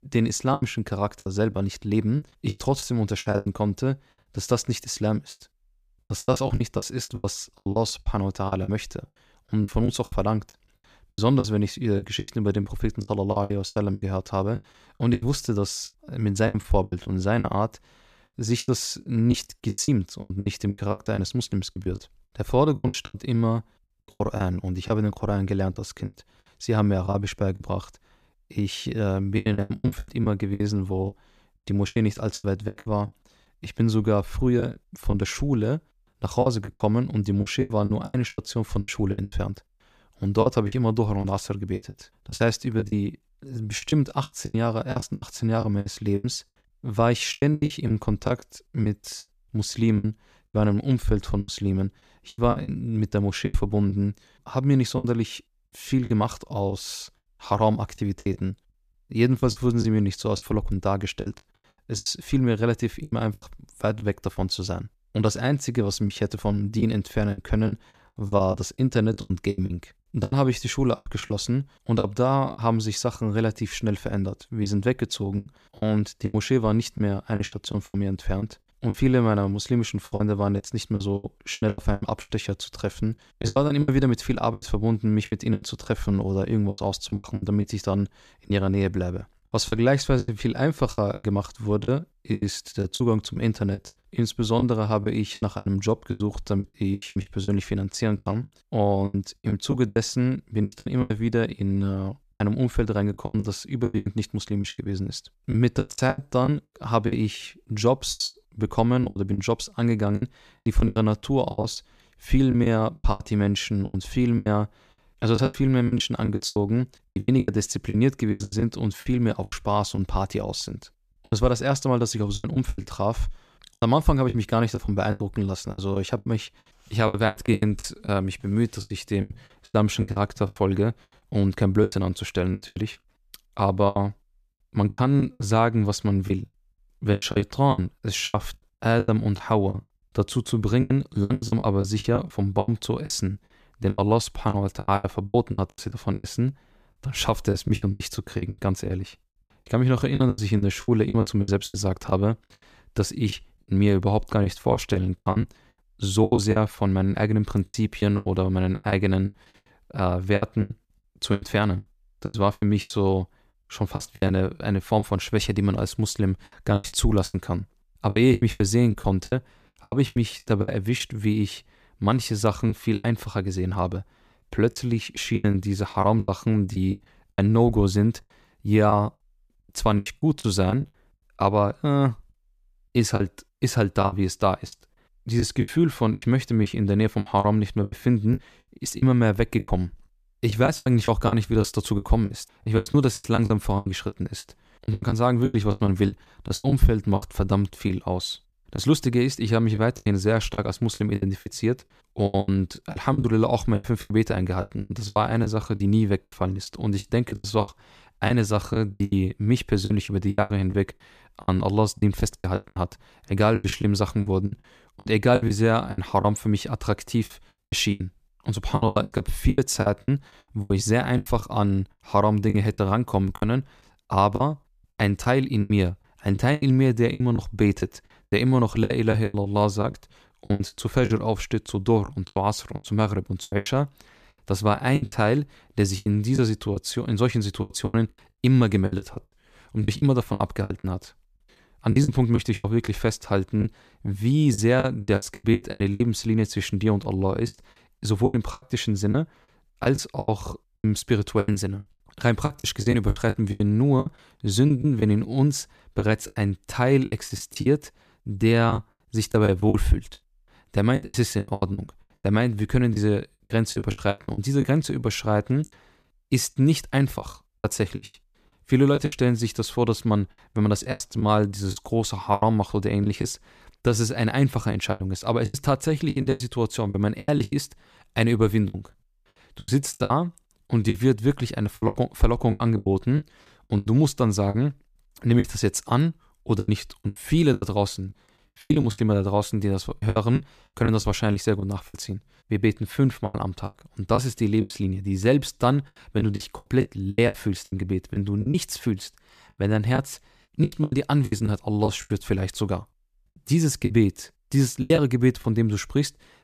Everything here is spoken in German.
den islamischen Charakter selber nicht leben, ich trotzdem unterscheiden konnte, dass das nicht Islam ist. Dass das auch nicht das ist, was Allah subhanahu wa ta'ala möchte und von uns auch verlangt. Besonders wenn ich ihre Geschichten über den Propheten sallallahu alaihi wa gehört habe und ich wusste, dass mit seinem Vorbild und seiner Art sich das nicht geziemt und nicht dem Charakter eines Muslims gebührt. Der Vordergrund stand immer der Koran und ich habe den Koran gelernt als Kind. Sie haben mir Arabisch beigebracht. Ich äh, bin in einem Umfeld immer gewesen, wo die Moschee nicht allzu weit weg war. Ich bin sogar früher von der Schule nach Hause gekommen und die Moschee war nur eine Station von der Schule entfernt. Und dort habe ich immer Duhar und Asr gebetet. Das heißt, über die bestimmt 18 Jahre, ersten 18 Jahre meines Lebens, war ich ständig im Kontakt mit Muslimen. Ich war in einem Umfeld von Muslimen, ich war mit der Moschee verbunden, habe mir nicht sonderlich viel gemacht aus Haram-Aktivitäten. Jedenfalls wurden sie mir nicht so als verlockend dargestellt. Es fiel mir relativ immer einfach weit weg davon zu sein. Und das Einzige, was mich hätte von Dean entfernen können, war das Internet und Gaming. Und dann habe ich die Schule abgeschlossen und ab da haben sich Sachen relativ schnell verändert. Wir sind weggezogen und die Moschee war nicht mehr eine Station von mir entfernt. Und viele meiner muslimischen Freunde waren jetzt nicht mehr so schnell auf einem Abstecher zu treffen. Es war dann immer wieder mit viel Arbeit verbunden, mich mit ihnen zu treffen oder irgendwas auszumachen, damit ich dann in ihrer Nähe bleibe. Was vergleichsweise viel einfacher gemacht wurde, ist der Zugang zum Internet. Insbesondere habe ich nach einem Job gesucht, damit ich mich persönlich finanzieren kann. Und im Zuge dessen bin ich dann immer wieder in einem Umfeld reingekommen, das überwiegend nicht muslimisch gewesen ist. Mit der Zeit dann habe ich Jobs bekommen oder bin Jobs angegangen, die von ihrer Natur aus viel mehr Partymenschen und viel mehr... Also es hat viel mehr Menschen angezogen, die weniger diszipliniert gewesen sind und viel mehr auf Spaß und Party aus sind. Und es war das erste Mal, dass ich auf so ein Umfeld traf. Und am Anfang habe ich mich gar nicht davon beeindrucken lassen. Also ich habe mich, ich habe weitgehend mich bemüht, dass ich dem islamischen Charakter folge und kein Blödsinn anzustellen natürlich. Aber man kann sagen, was man will. Wenn Shaitran es schafft, Adam und Hauer dazu zu bringen, langsam aber sicher vom Baum zu essen, den Allah subhanahu wa ta'ala verboten hat, dass sie davon essen, dann schafft er es, mich und dich zu kriegen, ganz ehrlich. Ich kann mich noch erinnern, dass ich in der Schule immer zu mir selbst gesagt habe, dass ich mir überhaupt gar nicht vorstellen kann, so sehr von meinen eigenen Prinzipien oder meinen eigenen äh, Werten zu entfernen. Das war für mich so schon fast wie eine, eine Form von Schwäche, die man als Muslim gar nicht zulassen kann. Aber ehe ich mich versehen konnte, habe ich mich dabei erwischt, wie ich. Manche Sachen viel einfacher gesehen habe. Plötzlich schienen diese Haram-Sachen, die ein No-Go sind, ja zwar nicht gut zu sein, aber äh, ist halt, ist halt da, wie es da ist. Dieses Gefühl von ich möchte mich in der Nähe vom Haram nicht mehr befinden, ist immer mehr weggekommen. Ich weiß eigentlich auch gar nicht, wie das dazu gekommen ist. Ich weiß nur, dass es langsam vorangeschritten ist. Und man kann sagen wirklich, was man will. Das Umfeld macht verdammt viel aus. Das Lustige ist, ich habe mich weiterhin sehr stark als Muslim identifiziert und Alhamdulillah auch meine fünf Gebete eingehalten. Das war eine Sache, die nie weggefallen ist. Und ich denke, das ist auch eine Sache, die mich persönlich über die Jahre hinweg an Allahs Dien festgehalten hat. Egal wie schlimm Sachen wurden und egal wie sehr ein Haram für mich attraktiv erschien. Und Subhanallah, es gab viele Zeiten, wo ich sehr einfach an Haram-Dinge hätte rankommen können, aber ein Teil in mir ein Teil in mir, der immer noch betet, der immer noch La ilaha illallah sagt und zu Fajr aufsteht, zu Dur und zu Asr und zu Maghrib und zu Isha, das war ein Teil, der sich in dieser Situation, in solchen Situationen immer gemeldet hat und mich immer davon abgehalten hat. An diesem Punkt möchte ich auch wirklich festhalten, wie sehr das Gebet eine Lebenslinie zwischen dir und Allah ist, sowohl im praktischen Sinne als auch im spirituellen Sinne. Rein praktisch gesehen überschreiten wir nur Sünden, wenn in uns bereits ein Teil existiert, der sich dabei wohlfühlt. Der meint, es ist in Ordnung. Der meint, wir können diese Grenze überschreiten. Und diese Grenze überschreiten ist nicht einfach, tatsächlich. Viele Leute stellen sich das vor, dass man, wenn man das erste Mal dieses große Haram macht oder ähnliches, dass es eine einfache Entscheidung ist. Aber es ist tatsächlich in der Situation, wenn man ehrlich ist, eine Überwindung. Du sitzt da. Und dir wird wirklich eine Verlockung, Verlockung angeboten. Und du musst dann sagen, nehme ich das jetzt an oder nicht? Und viele da draußen, viele Muslime da draußen, die das hören, können das wahrscheinlich sehr gut nachvollziehen. Wir beten fünfmal am Tag. Und das ist die Lebenslinie, die selbst dann, wenn du dich komplett leer fühlst im Gebet, wenn du nichts fühlst, wenn dein Herz nicht mal die Anwesenheit Allahs spürt, vielleicht sogar. Dieses Gebet, dieses leere Gebet, von dem du sprichst,